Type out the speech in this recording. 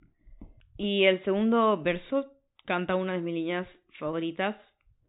Y el segundo verso canta una de mis líneas favoritas,